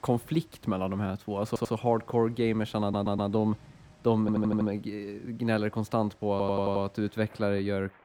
konflikt mellan de här två, alltså hardcore-gamersarna, de gnäller konstant på att utvecklare gör